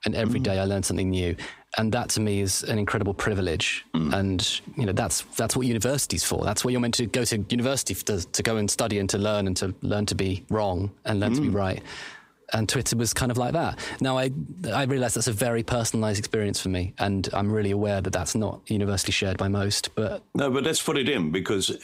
and every mm. day i learned something new and that to me is an incredible privilege mm. and you know that's that's what university's for that's what you're meant to go to university to, to go and study and to learn and to learn to be wrong and learn mm. to be right and Twitter was kind of like that. Now, I I realize that's a very personalized experience for me. And I'm really aware that that's not universally shared by most. But no, but let's put it in because